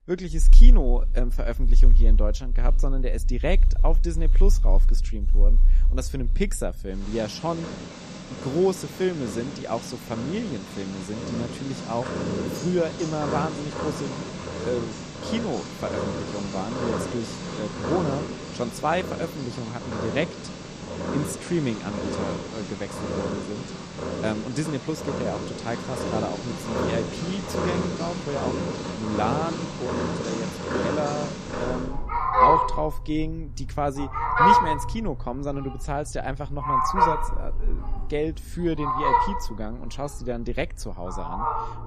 wirkliches Kino-Veröffentlichung äh, hier in Deutschland gehabt, sondern der ist direkt auf Disney Plus rauf gestreamt worden und das für einen Pixar-Film, die ja schon große Filme sind, die auch so Familienfilme sind, die natürlich auch früher immer wahnsinnig große äh, Kino-Veröffentlichungen waren, die jetzt durch äh, Corona schon zwei Veröffentlichungen hatten, die direkt in Streaming-Anbieter äh, gewechselt worden sind. Und Disney Plus geht da ja auch total krass, gerade auch mit diesen VIP-Zugängen drauf, wo ja auch Mulan und jetzt Cruella ähm, auch drauf gingen, die quasi nicht mehr ins Kino kommen, sondern du bezahlst ja einfach nochmal ein Zusatzgeld äh, für den VIP-Zugang und schaust die dann direkt zu Hause an,